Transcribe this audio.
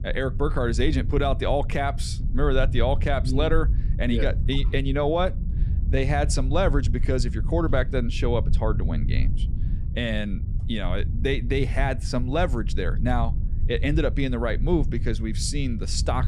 uh, Eric Burkhardt, his agent, put out the all caps. Remember that the all caps mm-hmm. letter, and he yeah. got. He, and you know what? They had some leverage because if your quarterback doesn't show up, it's hard to win games, and you know they they had some leverage there. Now it ended up being the right move because we've seen the stock